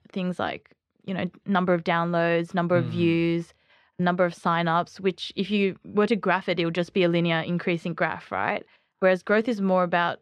things like you know, number of downloads, number of mm. views, number of signups, which if you were to graph it, it would just be a linear increasing graph, right? Whereas growth is more about,